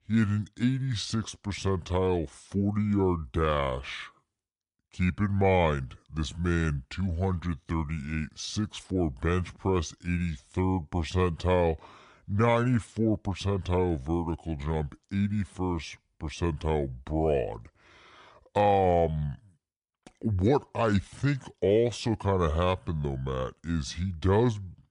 He had an 86 percentile 40 yard dash. Keep in mind, this man 238 64 bench press, 83rd percentile, 94 percentile vertical jump, 81st percentile broad. Um, what I think also kind of happened though, Matt, is he does